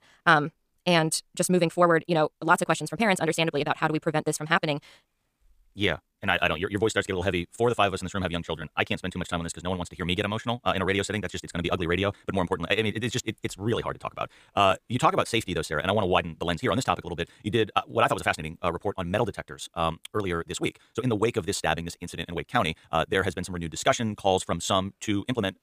Um, and just moving forward, you know, lots of questions from parents, understandably, about how do we prevent this from happening. Yeah and i, I don't your, your voice starts to get a little heavy Four of the five of us in this room have young children i can't spend too much time on this because no one wants to hear me get emotional uh, in a radio setting that's just it's going to be ugly radio but more importantly i, I mean it, it's just it, it's really hard to talk about uh, you talk about safety though sarah and i want to widen the lens here on this topic a little bit you did uh, what i thought was a fascinating uh, report on metal detectors um, earlier this week so in the wake of this stabbing, this incident in Wake County, uh, there has been some renewed discussion calls from some to implement